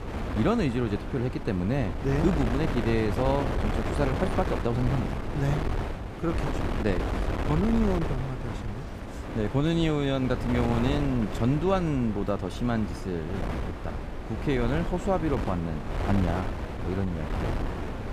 이런 의지로 이제 투표를 했기 때문에 네. 그 부분에 기대해서 정책 수사를 할 수밖에 없다고 생각합니다. 네. 그렇겠죠. 네. 권은희 의원도 한마디 하셨네. 네. 권은희 의원 같은 경우는 전두환보다 더 심한 짓을 했다. 국회의원을 허수아비로 봤는 봤냐? 뭐 이런 이야기도